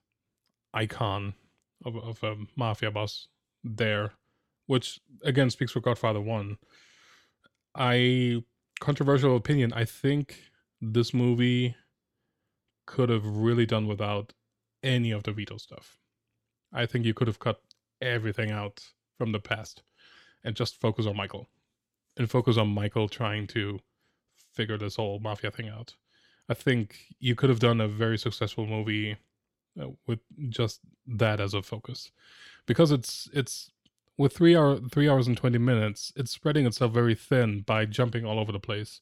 icon of, of a mafia boss there, which again speaks for Godfather 1. I, controversial opinion, I think this movie could have really done without any of the Vito stuff. I think you could have cut everything out from the past and just focus on Michael and focus on Michael trying to figure this whole mafia thing out. I think you could have done a very successful movie with just that as a focus. Because it's it's with three, hour, three hours and 20 minutes, it's spreading itself very thin by jumping all over the place.